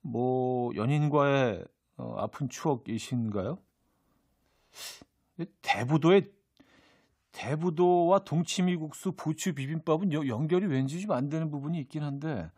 뭐, 연인과의 어, 아픈 추억이신가요? 대부도에 대부도와 동치미국수, 부추비빔밥은 연결이 왠지 좀안 되는 부분이 있긴 한데,